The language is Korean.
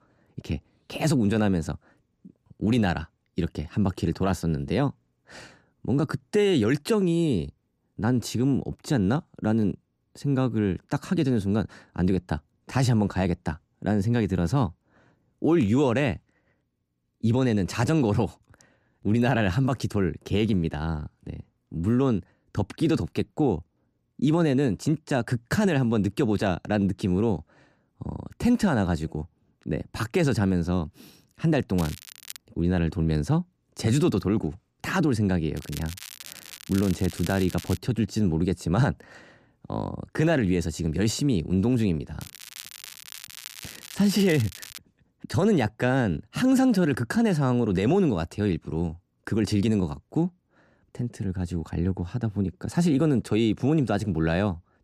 이렇게 계속 운전하면서 우리나라 이렇게 한 바퀴를 돌았었는데요. 뭔가 그때의 열정이 난 지금 없지 않나 라는 생각을 딱 하게 되는 순간 안되겠다 다시 한번 가야겠다. 라는 생각이 들어서 올 6월에 이번에는 자전거로 우리나라를 한 바퀴 돌 계획입니다. 네, 물론 덥기도 덥겠고 이번에는 진짜 극한을 한번 느껴보자 라는 느낌으로 어, 텐트 하나 가지고 네, 밖에서 자면서 한달 동안 우리나라를 돌면서 제주도도 돌고 다돌 생각이에요, 그냥. 물론 제두 다리가 버텨줄지는 모르겠지만 어, 그 날을 위해서 지금 열심히 운동 중입니다. 사실, 저는 약간, 항상 저를 극한의 상황으로 내모는 것 같아요, 일부러. 그걸 즐기는 것 같고, 텐트를 가지고 가려고 하다 보니까. 사실 이거는 저희 부모님도 아직 몰라요.